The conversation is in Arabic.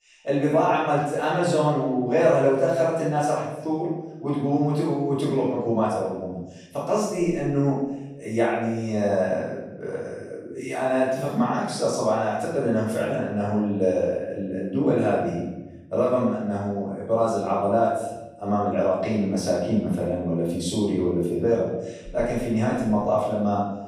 مالت امازون وغيرها لو تاخرت الناس راح تثور وتقوم وتقلب حكوماتها ربما فقصدي انه يعني انا اتفق معاك صراحه، انا اعتقد انه فعلا انه الدول هذه رغم انه ابراز العضلات امام العراقيين المساكين مثلا ولا في سوريا ولا في غيرها، لكن في نهايه المطاف لما